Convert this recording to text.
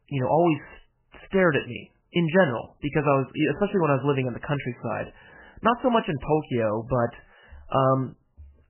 you know, always st- stared at me in general. Because I was, especially when I was living in the countryside, not so much in Tokyo, but um,